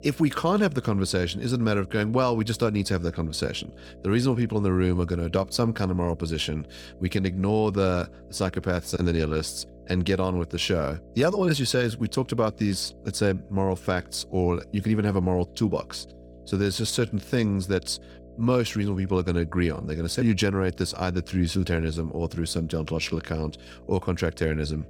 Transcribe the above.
if we can't have the conversation, is it a matter of going well? We just don't need to have the conversation. The reasonable people in the room are going to adopt some kind of moral position. We can ignore the psychopaths and the nihilists and get on with the show. The other one, as you say, is we talked about these. Let's say moral facts, or you can even have a moral toolbox. So there's just certain things that most reasonable people are going to agree on. They're going to say you generate this either through utilitarianism or through some deontological account or contractarianism.